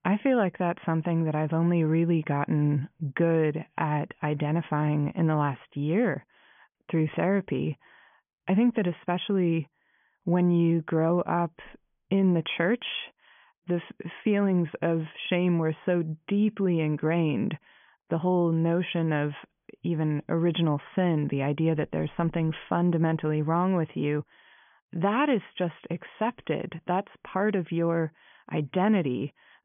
I feel like that's something that I've only really gotten good at identifying in the last year through therapy. I think that especially when you grow up in the church, the f- feelings of shame were so deeply ingrained. The whole notion of even original sin, the idea that there's something fundamentally wrong with you, that is just accepted. That's part of your identity.